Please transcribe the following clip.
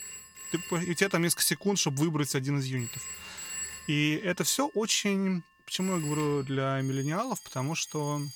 Ты, и у тебя там несколько секунд, чтобы выбрать один из юнитов. И это все очень... Почему я говорю для миллениалов? Потому что